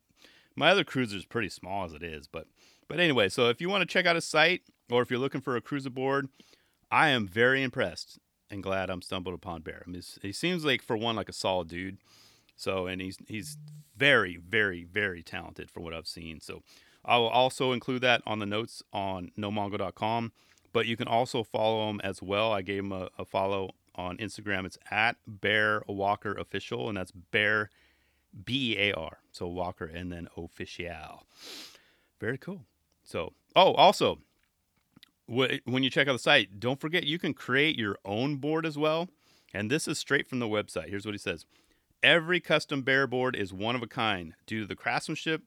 my other cruisers pretty small as it is but but anyway, so if you want to check out his site or if you're looking for a cruiser board, I am very impressed and glad I'm stumbled upon Bear. I mean, he seems like for one, like a solid dude. So and he's he's very, very, very talented for what I've seen. So I will also include that on the notes on nomongo.com. But you can also follow him as well. I gave him a, a follow on Instagram. It's at Bear Walker Official. and that's Bear B A R. So Walker and then Official. Very cool. So, oh, also, when you check out the site, don't forget you can create your own board as well. And this is straight from the website. Here's what he says Every custom bear board is one of a kind. Due to the craftsmanship,